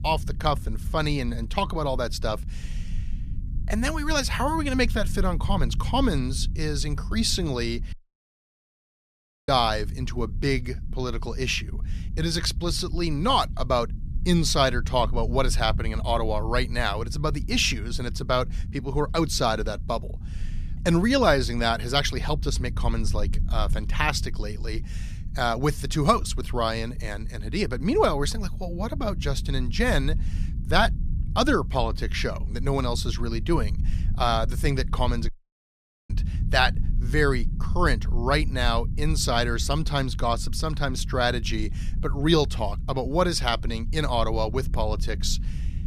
off the cuff and funny and, and talk about all that stuff and then we realized how are we going to make that fit on commons commons is increasingly dive into a big political issue it is explicitly not about insider talk about what is happening in ottawa right now it's about the issues and it's about people who are outside of that bubble and realizing that has actually helped us make commons like uh, fantastic lately uh, with the two hosts with ryan and, and hadia but meanwhile we're saying like well what about justin and jen that other politics show that no one else is really doing. Uh, the thing that Commons explicitly isn't. That very current, right now, insider, sometimes gossip, sometimes strategy, but real talk about what is happening in Ottawa with politics.